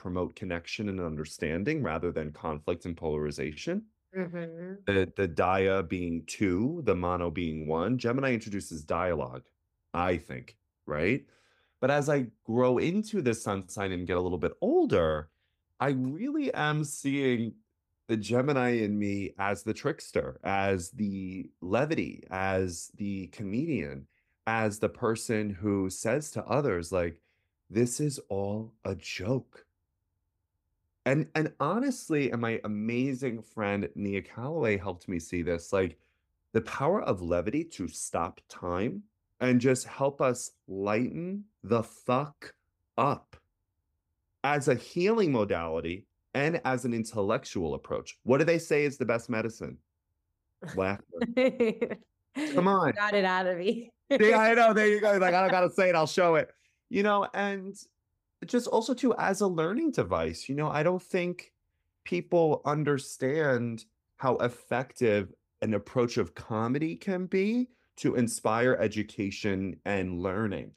connection and understanding rather than conflict and polarization mm-hmm. the the dia being two the mono being one gemini introduces dialogue i think right but as i grow into this sun sign and get a little bit older i really am seeing the gemini in me as the trickster as the levity as the comedian as the person who says to others, like, this is all a joke. And, and honestly, and my amazing friend, Nia Calloway, helped me see this like, the power of levity to stop time and just help us lighten the fuck up as a healing modality and as an intellectual approach. What do they say is the best medicine? Laughter. Come on. You got it out of me. Yeah, I know. There you go. Like, I don't gotta say it, I'll show it. You know, and just also too, as a learning device, you know, I don't think people understand how effective an approach of comedy can be to inspire education and learning.